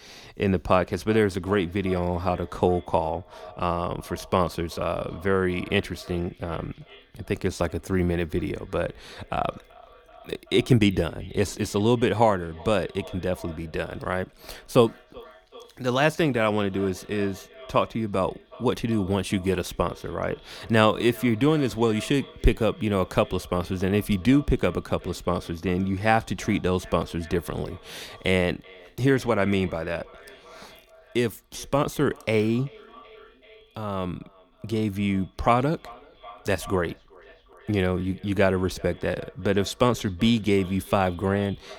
in the podcast, but there's a great video on how to cold call um, for sponsors. Uh, very interesting. Um, I think it's like a three minute video, but uh, it can be done. It's, it's a little bit harder, but it can definitely be done, right? So, the last thing that I want to do is, is talk to you about what to do once you get a sponsor right now if you're doing this well you should pick up you know a couple of sponsors and if you do pick up a couple of sponsors then you have to treat those sponsors differently and here's what i mean by that if sponsor a um gave you product that's great you know you you got to respect that but if sponsor b gave you 5 grand